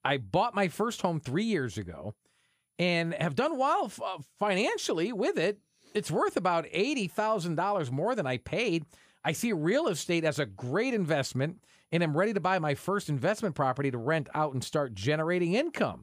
i bought my first home three years ago and have done well f- financially with it it's worth about $80,000 more than I paid. I see real estate as a great investment and I'm ready to buy my first investment property to rent out and start generating income.